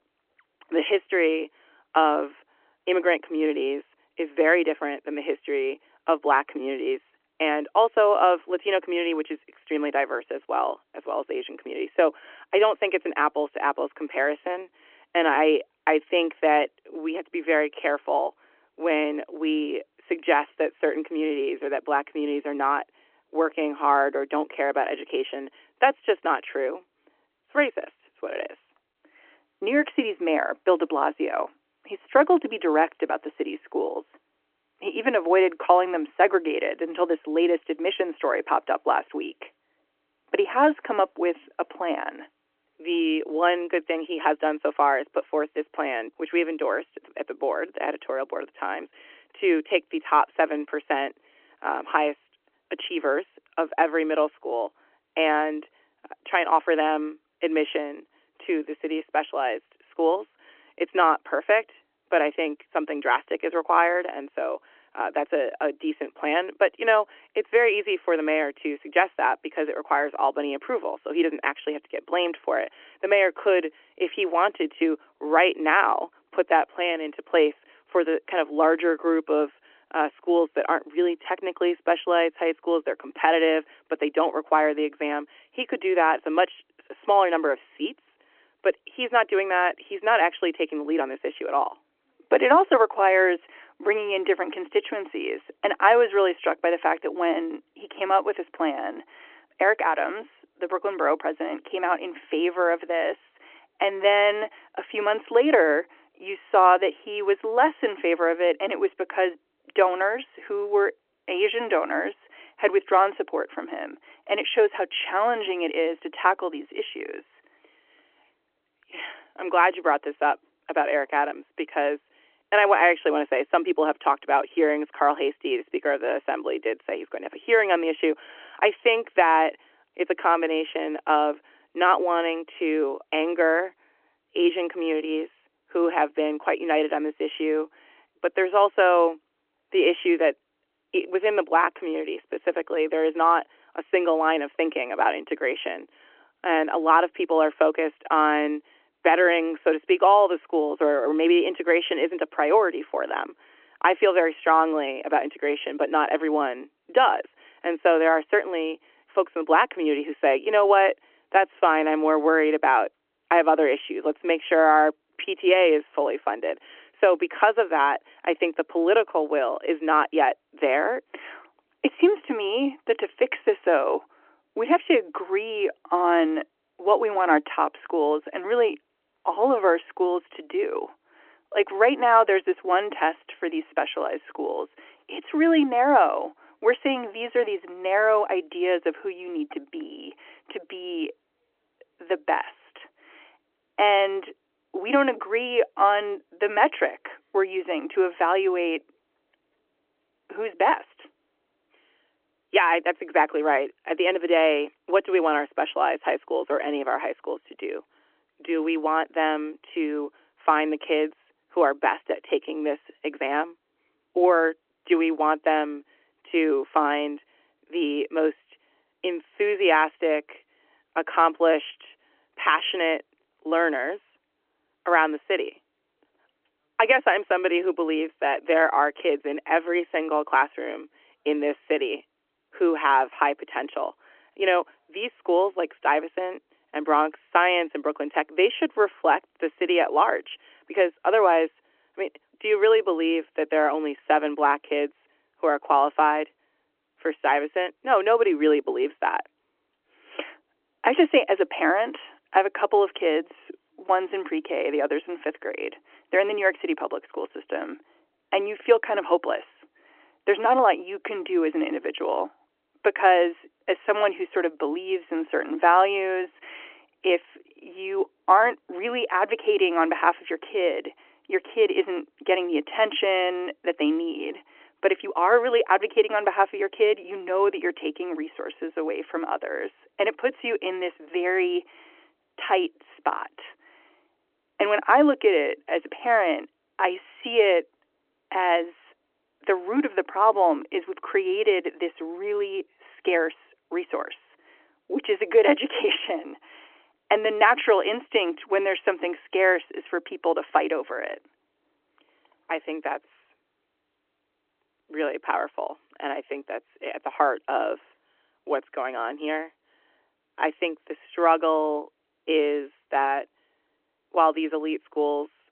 the history of immigrant communities is very different than the history of black communities and also of latino community which is extremely diverse as well as well as the asian community so i don't think it's an apples to apples comparison and i i think that we have to be very careful when we suggest that certain communities or that black communities are not working hard or don't care about education that's just not true it's racist it's what it is. new york city's mayor bill de blasio he struggled to be direct about the city's schools he even avoided calling them segregated until this latest admission story popped up last week but he has come up with a plan. The one good thing he has done so far is put forth this plan, which we have endorsed at the board, the editorial board of the Times, to take the top 7% um, highest achievers of every middle school and try and offer them admission to the city's specialized schools. It's not perfect, but I think something drastic is required. And so, uh, that's a, a decent plan. But, you know, it's very easy for the mayor to suggest that because it requires Albany approval. So he doesn't actually have to get blamed for it. The mayor could, if he wanted to, right now put that plan into place for the kind of larger group of uh, schools that aren't really technically specialized high schools. They're competitive, but they don't require the exam. He could do that with a much smaller number of seats. But he's not doing that. He's not actually taking the lead on this issue at all. But it also requires bringing in different constituencies. And I was really struck by the fact that when he came up with his plan, Eric Adams, the Brooklyn Borough president, came out in favor of this. And then a few months later, you saw that he was less in favor of it. And it was because donors who were Asian donors had withdrawn support from him. And it shows how challenging it is to tackle these issues. Yeah, I'm glad you brought this up. About Eric Adams, because, and I, w- I actually want to say, some people have talked about hearings. Carl Hastie, the Speaker of the Assembly, did say he's going to have a hearing on the issue. I think that it's a combination of not wanting to anger Asian communities who have been quite united on this issue. But there's also the issue that it, within the black community specifically, there is not a single line of thinking about integration. And a lot of people are focused on. Bettering, so to speak, all the schools, or, or maybe integration isn't a priority for them. I feel very strongly about integration, but not everyone does. And so there are certainly folks in the black community who say, you know what, that's fine. I'm more worried about, I have other issues. Let's make sure our PTA is fully funded. So because of that, I think the political will is not yet there. It seems to me that to fix this, though, we'd have to agree on what we want our top schools and really. All of our schools to do. Like right now, there's this one test for these specialized schools. It's really narrow. We're saying these are these narrow ideas of who you need to be to be the best. And we don't agree on the metric we're using to evaluate who's best. Yeah, that's exactly right. At the end of the day, what do we want our specialized high schools or any of our high schools to do? Do we want them to find the kids who are best at taking this exam? Or do we want them to find the most enthusiastic, accomplished, passionate learners around the city? I guess I'm somebody who believes that there are kids in every single classroom in this city who have high potential. You know, these schools like Stuyvesant. And Bronx Science and Brooklyn Tech, they should reflect the city at large. Because otherwise, I mean, do you really believe that there are only seven black kids who are qualified for Stuyvesant? No, nobody really believes that. I have to say, as a parent, I have a couple of kids. One's in pre K, the other's in fifth grade. They're in the New York City public school system. And you feel kind of hopeless. There's not a lot you can do as an individual because. As someone who sort of believes in certain values, if you aren't really advocating on behalf of your kid, your kid isn't getting the attention that they need. But if you are really advocating on behalf of your kid, you know that you're taking resources away from others. And it puts you in this very tight spot. And when I look at it as a parent, I see it as. The root of the problem is we've created this really scarce resource, which is a good education. And the natural instinct when there's something scarce is for people to fight over it. I think that's really powerful. And I think that's at the heart of what's going on here. I think the struggle is that while these elite schools